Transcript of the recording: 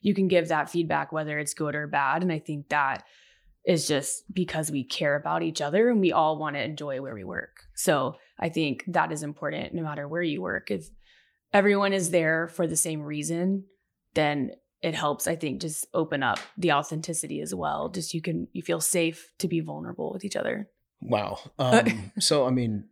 you can give that feedback, whether it's good or bad. And I think that is just because we care about each other and we all want to enjoy where we work so i think that is important no matter where you work if everyone is there for the same reason then it helps i think just open up the authenticity as well just you can you feel safe to be vulnerable with each other wow um, so i mean